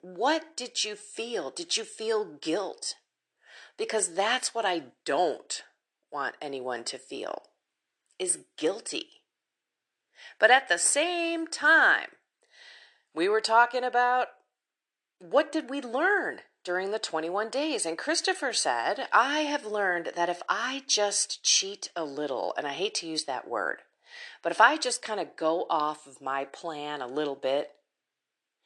What did you feel? Did you feel guilt? Because that's what I don't want anyone to feel is guilty. But at the same time, we were talking about what did we learn? During the 21 days. And Christopher said, I have learned that if I just cheat a little, and I hate to use that word, but if I just kind of go off of my plan a little bit,